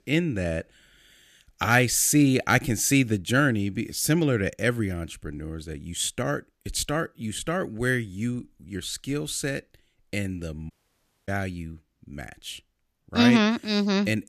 in that, i see i can see the journey similar to every entrepreneur is that you start it start you start where you your skill set and the value match right mm-hmm, mm-hmm. and